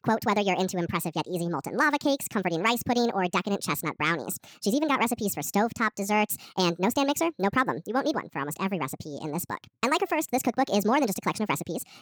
Quote whether you're into impressive yet easy molten lava cakes, comforting rice pudding, or decadent chestnut brownies. She's even got recipes for stovetop desserts and no stand mixer, no problem. You won't need one for almost every recipe in this book. And like her first, this cookbook is more than just a collection of recipes.